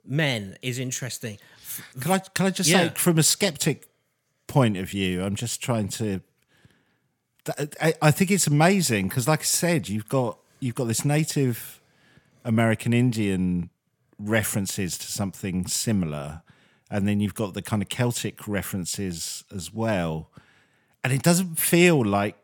men is interesting. Can I can I just yeah. say from a skeptic point of view? I'm just trying to. I think it's amazing because, like I said, you've got you've got this Native American Indian references to something similar, and then you've got the kind of Celtic references as well, and it doesn't feel like.